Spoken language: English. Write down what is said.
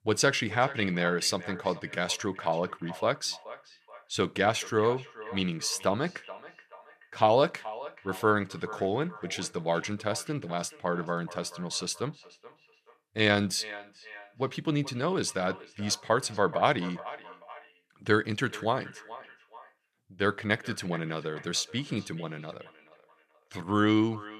what's actually happening in there is something called the gastrocolic reflex so gastro meaning stomach colic referring to the colon which is the large intestine the last part of our intestinal system and what people need to know is that these parts of our body they're intertwined. They're connected to one another. They're speaking to one another through